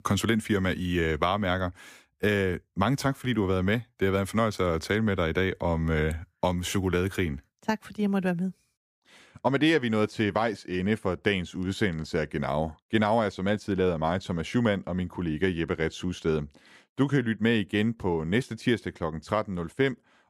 konsulentfirma i øh, varemærker, mange tak fordi du har været med det har været en fornøjelse at tale med dig i dag om, øh, om chokoladekrigen tak fordi jeg måtte være med og med det er vi nået til vejs ende for dagens udsendelse af Genau Genau er som altid lavet af mig, Thomas Schumann og min kollega Jeppe hussted. du kan lytte med igen på næste tirsdag kl.